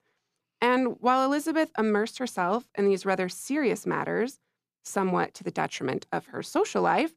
and while elizabeth immersed herself in these rather serious matters somewhat to the detriment of her social life